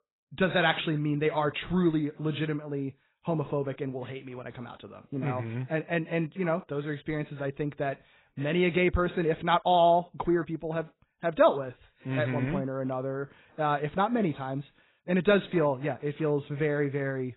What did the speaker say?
does that actually mean they are truly legitimately homophobic and will hate me when I come out to them, you know? Mm-hmm. And and and you know, those are experiences I think that many a gay person, if not all queer people have have dealt with mm-hmm. at one point or another, uh if not many times. And it does feel, yeah, it feels very very